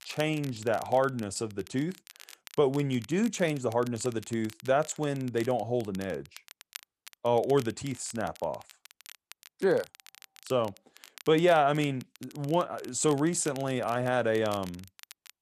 change that hardness of the tooth but when you do change the hardness of the tooth that's when they don't hold an edge uh, or the teeth snap off yeah so but yeah i mean one so recently i had a um